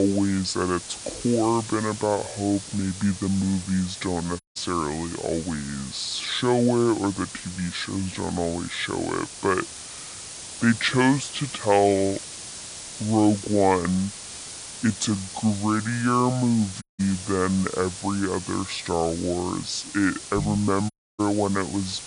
at its core been about hope maybe the movies don't necessarily always show it or the TV shows don't always show it but they chose to tell Rogue One it's a grittier movie than every other Star Wars it I remember when it was